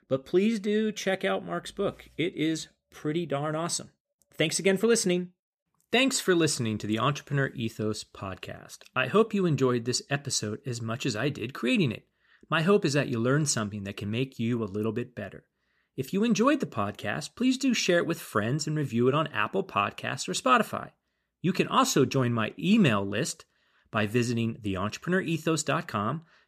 But please do check out Mark's book. It is pretty darn awesome. Thanks again for listening. Thanks for listening to the Entrepreneur Ethos podcast. I hope you enjoyed this episode as much as I did creating it. My hope is that you learned something that can make you a little bit better. If you enjoyed the podcast, please do share it with friends and review it on Apple Podcasts or Spotify. You can also join my email list by visiting theentrepreneurethos.com